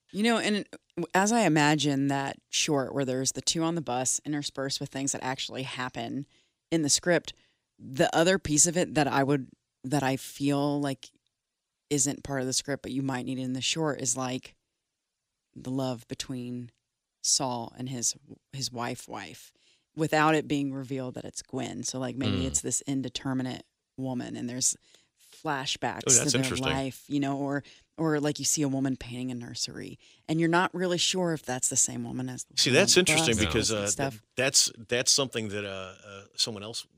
you know and as i imagine that short where there's the two on the bus interspersed with things that actually happen in the script the other piece of it that i would that i feel like isn't part of the script but you might need in the short is like the love between saul and his his wife wife without it being revealed that it's gwen so like maybe mm. it's this indeterminate woman and there's Flashbacks oh, to their life, you know, or or like you see a woman painting a nursery, and you're not really sure if that's the same woman as. the See, one that's the interesting bus, no. because no. Uh, th- that's that's something that uh, uh, someone else